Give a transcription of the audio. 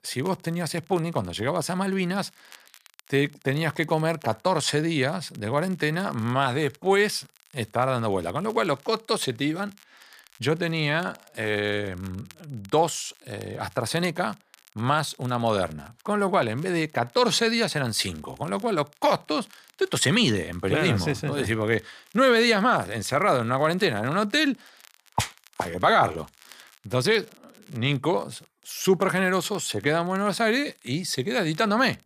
Si vos tenías Sputnik, cuando llegabas a Malvinas, te tenías que comer 14 días de cuarentena, más después estar dando vuelta. Con lo cual los costos se te iban. Yo tenía eh, dos eh, AstraZeneca... Más una moderna. Con lo cual, en vez de 14 días, eran 5. Con lo cual, los costos. Todo esto se mide en periodismo. Bueno, sí, no decir sí, ¿no? sí, Porque nueve días más encerrado en una cuarentena, en un hotel, hay que pagarlo. Entonces, Ninco, súper generoso, se queda en Buenos Aires y se queda editándome.